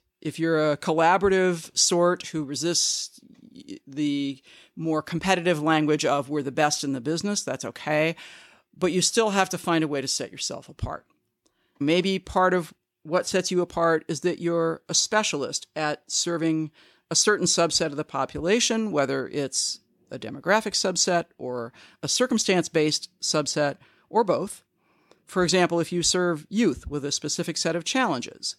if you're a collaborative sort who resists the more competitive language of we're the best in the business that's okay but you still have to find a way to set yourself apart maybe part of what sets you apart is that you're a specialist at serving a certain subset of the population whether it's A demographic subset or a circumstance based subset or both. For example, if you serve youth with a specific set of challenges,